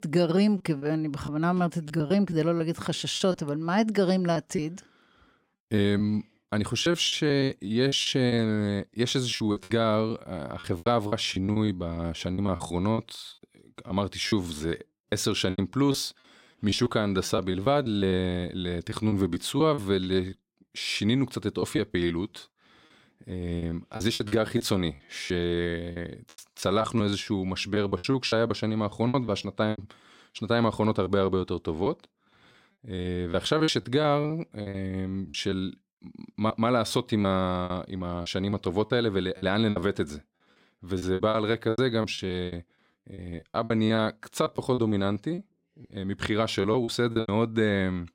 ואני כבד... בכוונה אומרת אתגרים, כדי לא להגיד חששות, אבל מה האתגרים לעתיד? אני חושב שיש יש איזשהו אתגר, החברה עברה שינוי בשנים האחרונות, אמרתי שוב זה 10 שנים פלוס משוק ההנדסה בלבד לתכנון וביצוע ושינינו קצת את אופי הפעילות. אז יש אתגר חיצוני שצלחנו איזשהו משבר בשוק שהיה בשנים האחרונות והשנתיים האחרונות הרבה, הרבה הרבה יותר טובות. ועכשיו יש אתגר של ما, מה לעשות עם, ה, עם השנים הטובות האלה ולאן ול, לנווט את זה. וזה בא על רקע זה גם שאבא נהיה קצת פחות דומיננטי מבחירה שלו, הוא עושה את זה מאוד,